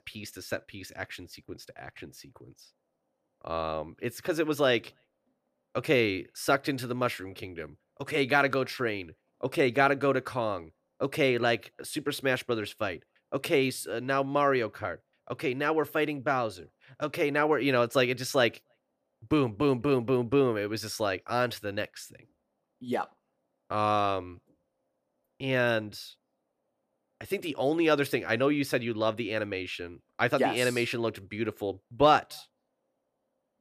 piece to set piece, action sequence to action sequence. Um, it's because it was like, Okay, sucked into the mushroom kingdom, okay, gotta go train, okay, gotta go to Kong. Okay, like Super Smash Brothers fight. Okay, so now Mario Kart. Okay, now we're fighting Bowser. Okay, now we're, you know, it's like it just like boom, boom, boom, boom, boom. It was just like on to the next thing. Yep. Yeah. Um and I think the only other thing, I know you said you love the animation. I thought yes. the animation looked beautiful, but